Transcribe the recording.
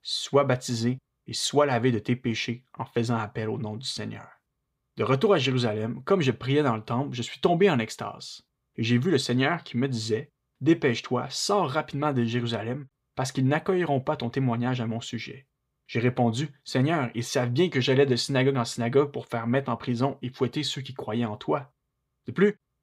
sois baptisé et sois lavé de tes péchés en faisant appel au nom du Seigneur. De retour à Jérusalem, comme je priais dans le temple, je suis tombé en extase. Et j'ai vu le Seigneur qui me disait, Dépêche-toi, sors rapidement de Jérusalem, parce qu'ils n'accueilleront pas ton témoignage à mon sujet. J'ai répondu, Seigneur, ils savent bien que j'allais de synagogue en synagogue pour faire mettre en prison et fouetter ceux qui croyaient en toi. De plus,